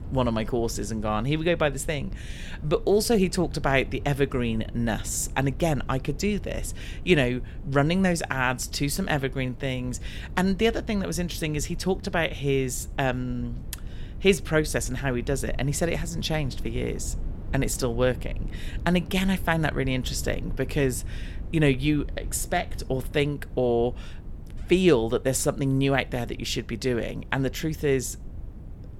one of my courses and gone he we go buy this thing but also he talked about the evergreen ness and again i could do this you know running those ads to some evergreen things and the other thing that was interesting is he talked about his um his process and how he does it and he said it hasn't changed for years and it's still working and again i find that really interesting because you know you expect or think or feel that there's something new out there that you should be doing and the truth is